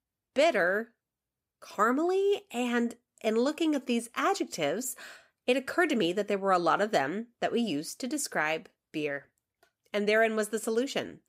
bitter, caramely, and in looking at these adjectives. It occurred to me that there were a lot of them that we used to describe beer. And therein was the solution.